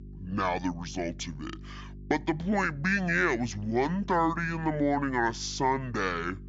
now the result of it? But the point being, yeah, it was 1.30 in the morning on a Sunday.